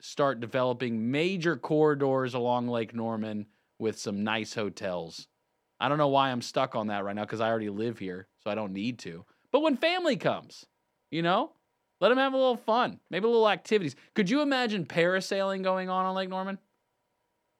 start developing major corridors along Lake Norman with some nice hotels. I don't know why I'm stuck on that right now because I already live here, so I don't need to. But when family comes, you know, let them have a little fun. Maybe a little activities. Could you imagine parasailing going on on Lake Norman?